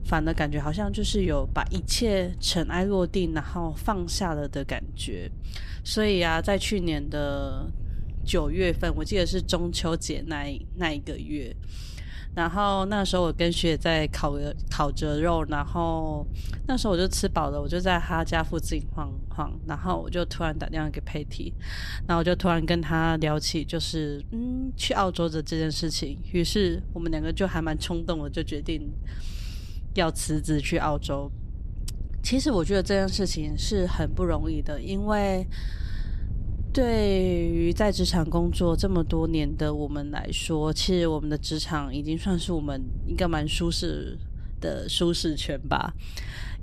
反的感觉好像就是有把一切尘埃落定，然后放下了的感觉。所以啊，在去年的九月份，我记得是中秋节那那一个月。然后那时候我跟雪在烤烤折肉，然后那时候我就吃饱了，我就在他家附近晃晃，然后我就突然打电话给佩蒂，然后我就突然跟他聊起就是嗯去澳洲的这件事情，于是我们两个就还蛮冲动我就决定要辞职去澳洲。其实我觉得这件事情是很不容易的，因为。对于在职场工作这么多年的我们来说，其实我们的职场已经算是我们一个蛮舒适的舒适圈吧